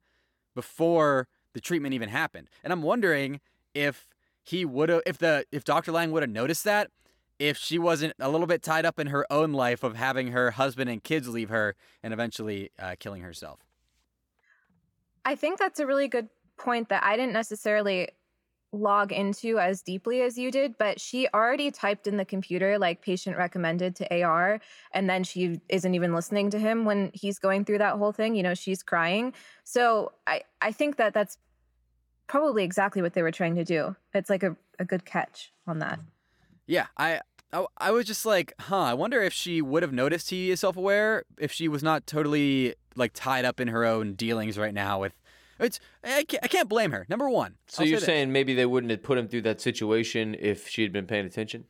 before the treatment even happened. And I'm wondering if he would have, if the, if Doctor Lang would have noticed that if she wasn't a little bit tied up in her own life of having her husband and kids leave her and eventually uh, killing herself. I think that's a really good point that I didn't necessarily log into as deeply as you did but she already typed in the computer like patient recommended to ar and then she isn't even listening to him when he's going through that whole thing you know she's crying so i i think that that's probably exactly what they were trying to do it's like a, a good catch on that yeah I, I i was just like huh i wonder if she would have noticed he is self-aware if she was not totally like tied up in her own dealings right now with it's, i can't blame her number one so I'll you're say saying this. maybe they wouldn't have put him through that situation if she'd been paying attention